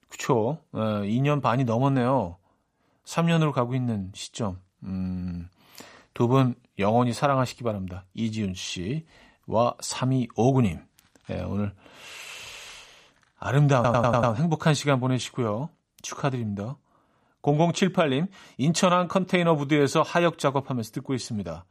그쵸. 에, 2년 반이 넘었네요. 3년으로 가고 있는 시점. 음, 두분 영원히 사랑하시기 바랍니다. 이지훈 씨. 와 3259님 네, 오늘 아름다운 행복한 시간 보내시고요 축하드립니다 0078님 인천항 컨테이너 부두에서 하역 작업하면서 듣고 있습니다